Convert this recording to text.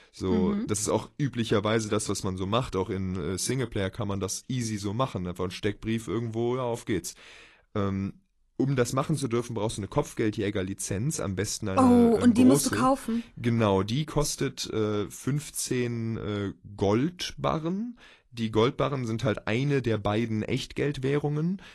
So, mhm. das ist auch üblicherweise das, was man so macht. Auch in äh, Singleplayer kann man das easy so machen: einfach ein Steckbrief irgendwo, ja, auf geht's. Ähm, um das machen zu dürfen, brauchst du eine Kopfgeldjäger-Lizenz, am besten eine. Oh, und äh, große. die musst du kaufen? Genau, die kostet äh, 15 äh, Goldbarren. Die Goldbarren sind halt eine der beiden Echtgeldwährungen